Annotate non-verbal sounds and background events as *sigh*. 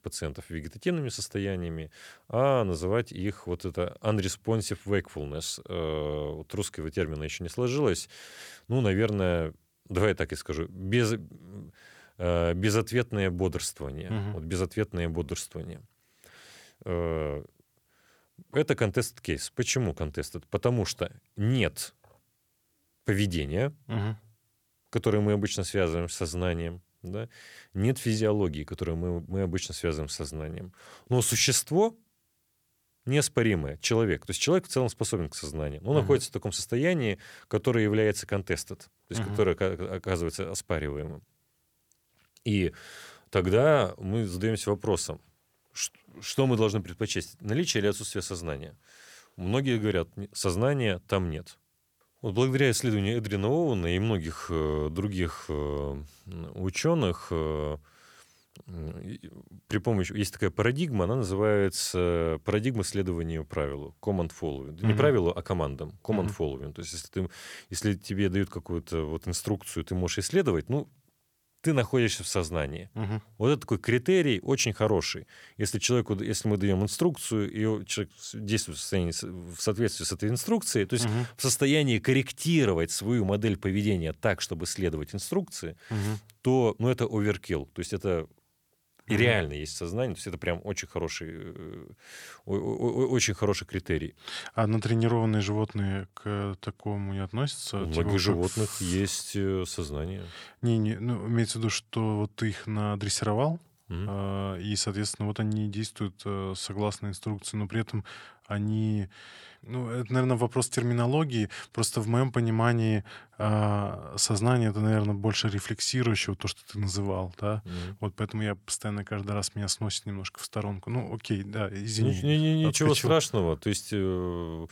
пациентов вегетативными состояниями, а называть их вот это unresponsive wakefulness. Э, вот русского термина еще не сложилось. Ну, наверное, давай я так и скажу: без, э, безответное бодрствование uh-huh. вот, безответное бодрствование. Э, это контест-кейс. Почему контест Потому что нет поведения, uh-huh. которое мы обычно связываем с сознанием, да? нет физиологии, которую мы мы обычно связываем с сознанием. Но существо неоспоримое, человек. То есть человек в целом способен к сознанию. Но uh-huh. находится в таком состоянии, которое является контест то есть uh-huh. которое оказывается оспариваемым. И тогда мы задаемся вопросом. Что мы должны предпочесть наличие или отсутствие сознания? Многие говорят, сознания там нет. Вот благодаря исследованию Оуэна и многих других ученых при помощи есть такая парадигма, она называется парадигма следования правилу. команд Не правилу, а командам, команд following. *связывая* То есть если тебе дают какую-то вот инструкцию, ты можешь исследовать, ну ты находишься в сознании. Uh-huh. Вот это такой критерий очень хороший. Если человеку, если мы даем инструкцию, и человек действует в, в соответствии с этой инструкцией, то есть uh-huh. в состоянии корректировать свою модель поведения так, чтобы следовать инструкции, uh-huh. то ну, это оверкилл. То есть это... И реально есть сознание. То есть это прям очень хороший, очень хороший критерий. А натренированные животные к такому не относятся? Типа У уже... животных есть сознание? Не, не, ну, имеется в виду, что вот ты их надрессировал, mm-hmm. и, соответственно, вот они действуют согласно инструкции, но при этом они ну это наверное вопрос терминологии просто в моем понимании э, сознание это наверное больше рефлексирующего то что ты называл да mm-hmm. вот поэтому я постоянно каждый раз меня сносит немножко в сторонку ну окей да извини н- н- н- ничего отключу. страшного то есть э,